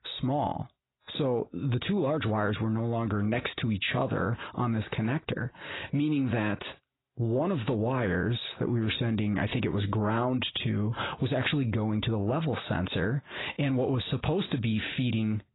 small. So the two large wires were no longer next to each other on this connector, meaning that one of the wires that we were sending, I think it was ground to, was actually going to the level sensor. And what was supposed to be feeding